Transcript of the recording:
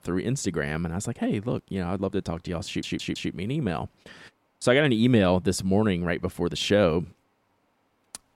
through Instagram. And I was like, hey, look, you know, I'd love to talk to y'all. Shoot me an email. So, I got an email this morning right before the show.